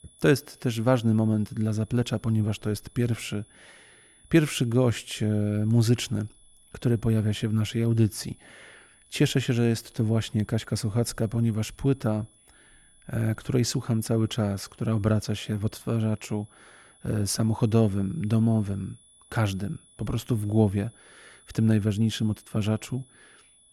To jest też ważny moment dla zaplecza, ponieważ to jest pierwszy, pierwszy gość muzyczny, który pojawia się w naszej audycji. Cieszę się, że jest to właśnie Kaśka Słuchacka, ponieważ płyta, której słucham cały czas, która obraca się w odtwarzaczu. Samochodowym, domowym, każdym, po prostu w głowie, w tym najważniejszym odtwarzaczu.